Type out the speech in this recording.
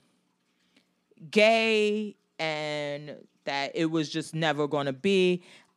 Gay, and that it was just never gonna be.